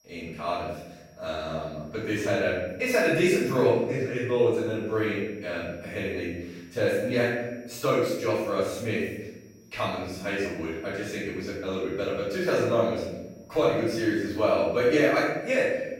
in Cardiff. Um, but this had a it's had a decent draw in, in Lords, and then a brilliant um, heading headingly test. And you had Stokes, Jofra, Smith, Cummins, Hazelwood. I just think it was a little bit better. But two thousand nine was Quite a good series as well, but yeah, I yeah,